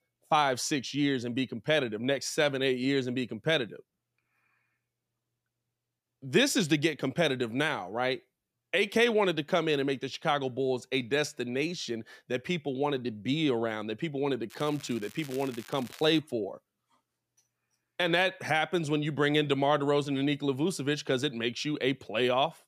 five, six years and be competitive, next seven, eight years and be competitive. This is to get competitive now, right? AK wanted to come in and make the Chicago Bulls a destination that people wanted to be around, that people wanted to come to, that people wanted to come play for. And that happens when you bring in DeMar DeRozan and Nikola Vucevic because it makes you a